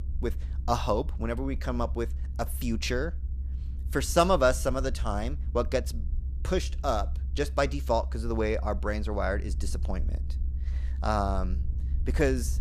with a hope, whenever we come up with a future, for some of us, some of the time, what gets Pushed up just by default because of the way our brains are wired is disappointment, um, because